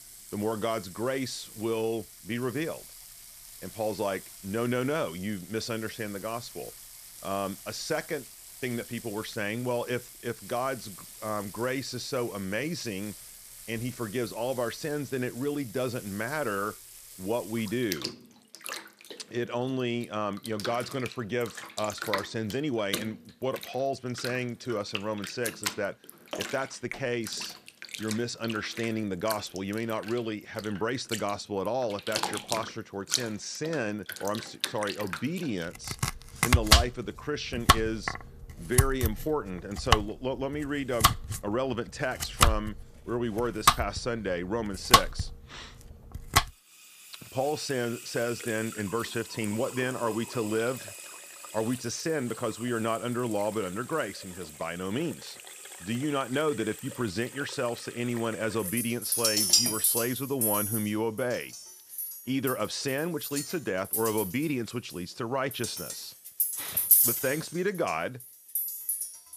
the more god's grace will be revealed and paul's like no no no you misunderstand the gospel um, a second thing that people were saying well if if god's um, grace is so amazing and he forgives all of our sins then it really doesn't matter what we do it only, um, you know, God's going to forgive us for our sins anyway. And what Paul's been saying to us in Romans 6 is that if that's the case, you're misunderstanding the gospel. You may not really have embraced the gospel at all if that's your posture towards sin. Sin, or I'm sorry, obedience in the life of the Christian is very important. And so l- l- let me read a, a relevant text from where we were this past Sunday, Romans 6. Paul says then in verse 15, What then are we to live? Are we to sin because we are not under law but under grace? And he says, By no means. Do you not know that if you present yourselves to anyone as obedient slaves, you are slaves of the one whom you obey, either of sin, which leads to death, or of obedience, which leads to righteousness? But thanks be to God